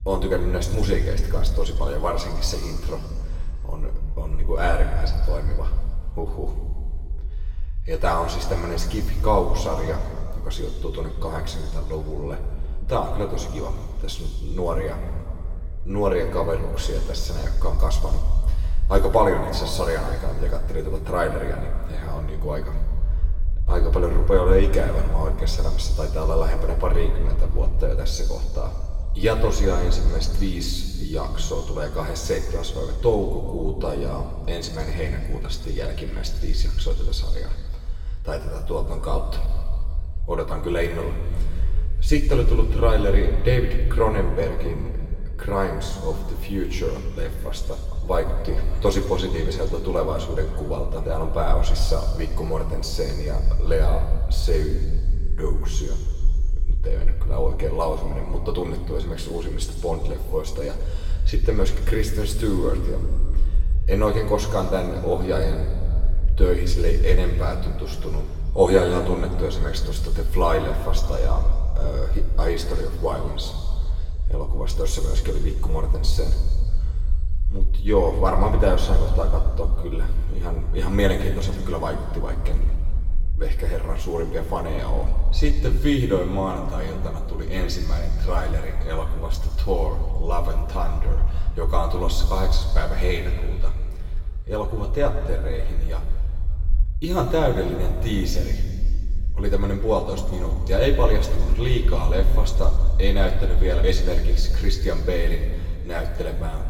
on tykännyt näistä musiikeista kanssa tosi paljon, varsinkin se intro on, on niin äärimmäisen toimiva. huhu. Ja tää on siis tämmönen Skiffi kauhusarja, joka sijoittuu tuonne 80-luvulle. Tää on kyllä tosi kiva. Tässä on nuoria, nuoria, kaveruksia tässä, ne, jotka on kasvanut aika paljon itse sarjan aikana, mitä katselin tuota traileria, niin hehän on niinku aika... Aika paljon rupeaa olemaan ikää, varmaan oikeassa elämässä taitaa olla lähempänä parikymmentä vuotta jo tässä kohtaa. Ja tosiaan ensimmäiset viisi jaksoa tulee 27. päivä toukokuuta ja ensimmäinen heinäkuuta sitten jälkimmäiset viisi jaksoa tätä sarjaa tai tätä tuotannon kautta. Odotan kyllä innolla. Sitten oli tullut traileri David Cronenbergin Crimes of the Future leffasta. Vaikutti tosi positiiviselta tulevaisuuden kuvalta. Täällä on pääosissa Vikko Mortensen ja Lea Seydouxia. Nyt ei mennyt kyllä oikein lausuminen, mutta tunnettu esimerkiksi uusimmista Bond-leffoista ja sitten myöskin Kristen Stewart. Ja en oikein koskaan tämän ohjaajan töihin sille enempää tutustunut. Ohjaaja on tunnettu esimerkiksi tuosta The Fly-leffasta ja A History of Violence-elokuvasta, jossa myöskin oli Vicku Mortensen. Mutta joo, varmaan pitää jossain kohtaa katsoa kyllä. Ihan, ihan mielenkiintoiselta kyllä vaikutti vaikkei ehkä herran suurimpia faneja on. Sitten vihdoin maanantai-iltana tuli ensimmäinen traileri elokuvasta Thor Love and Thunder, joka on tulossa 8. päivä heinäkuuta. Elokuva teattereihin ja ihan täydellinen tiiseri. Oli tämmönen puolitoista minuuttia, ei paljastanut liikaa leffasta, ei näyttänyt vielä esimerkiksi Christian Balein näyttelemään